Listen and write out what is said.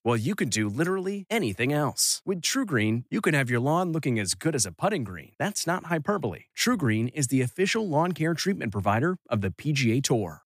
while well, you can do literally anything else. With True Green, you can have your lawn looking as good as a putting green. That's not hyperbole. True green is the official lawn care treatment provider of the PGA Tour.